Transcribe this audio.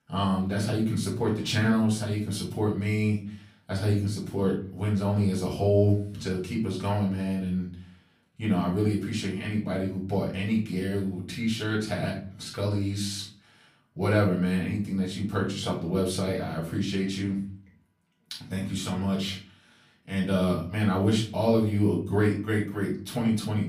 um that's how you can support the channel that's how you can support me that's how you can support wins only as a whole to keep us going man and you know i really appreciate anybody who bought any gear t-shirts hat Scully's whatever man anything that you purchase off the website i appreciate you thank you so much and uh, man i wish all of you a great great great